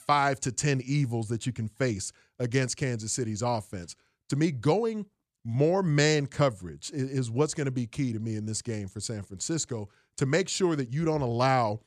five to ten evils that you can face against Kansas City's offense. To me, going. More man coverage is what's going to be key to me in this game for San Francisco to make sure that you don't allow